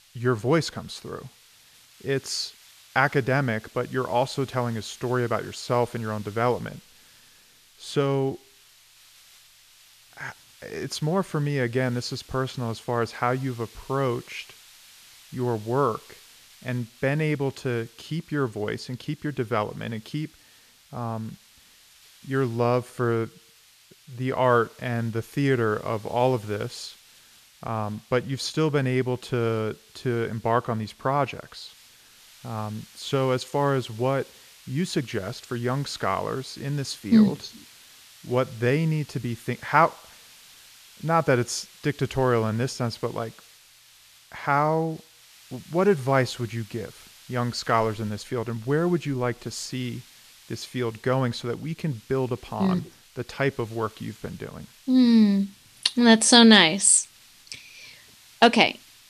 your voice comes through. It's academic, but you're also telling a story about yourself and your own development. So it's more for me, again, this is personal as far as how you've approached your work and been able to keep your voice and keep your development and keep um, your love for. The art and the theater of all of this, um, but you've still been able to to embark on these projects. Um, so, as far as what you suggest for young scholars in this field, mm. what they need to be think how. Not that it's dictatorial in this sense, but like how, what advice would you give young scholars in this field, and where would you like to see this field going so that we can build upon? Mm. The type of work you've been doing. Mm, that's so nice. Okay,